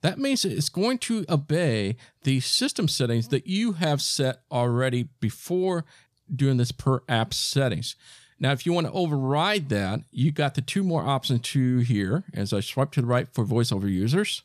That means it's going to obey the system settings that you have set already before doing this per app settings. Now, if you want to override that, you got the two more options to here, as so I swipe to the right for voiceover users.